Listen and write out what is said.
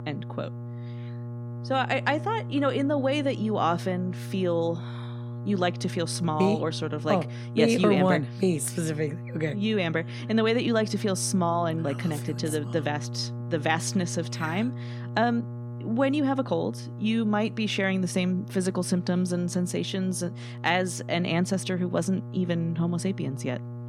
End quote. So I I thought, you know, in the way that you often feel. You like to feel small me? or sort of like oh, yes, me or you amber. One, me specifically. Okay. You, Amber. And the way that you like to feel small and like connected to the, the vast the vastness of time. Um, when you have a cold, you might be sharing the same physical symptoms and sensations as an ancestor who wasn't even Homo sapiens yet.